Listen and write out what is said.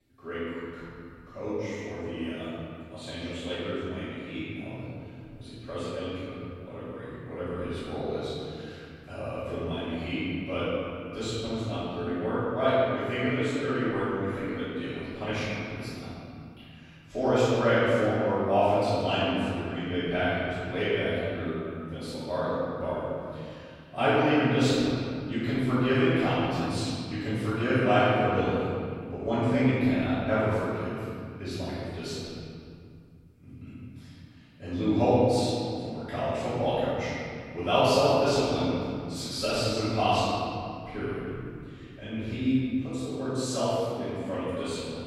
great c- coach for the uh, Los Angeles Lakers, Miami Heat. Now, the was he president or whatever he, whatever his role is uh, for the Miami Heat? But discipline is not a dirty word, right? We think of it as a dirty word when we think of it dealing with punishment, but it's not. Forrest Gregg, former offensive lineman for the Green Bay Packers, way back under. Vince Lombardi. Barty. I believe in discipline. You can forgive incompetence. You can forgive lack of ability. But one thing you cannot ever forgive is lack of discipline. and Lou Holtz, former college football coach. Without self discipline, success is impossible. Period. And he puts the word self in front of